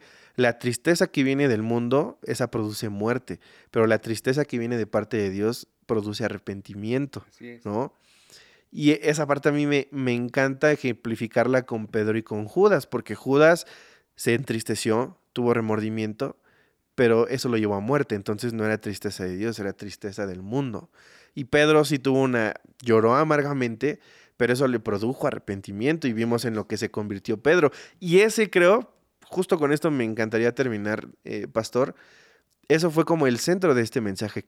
la tristeza que viene del mundo, esa produce muerte, pero la tristeza que viene de parte de Dios produce arrepentimiento, ¿no? Es. Y esa parte a mí me, me encanta ejemplificarla con Pedro y con Judas, porque Judas se entristeció, tuvo remordimiento, pero eso lo llevó a muerte, entonces no era tristeza de Dios, era tristeza del mundo. Y Pedro sí si tuvo una, lloró amargamente. Pero eso le produjo arrepentimiento y vimos en lo que se convirtió Pedro. Y ese creo, justo con esto me encantaría terminar, eh, Pastor. Eso fue como el centro de este mensaje